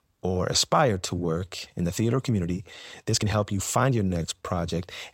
or aspire to work in the theater community, this can help you find your next project.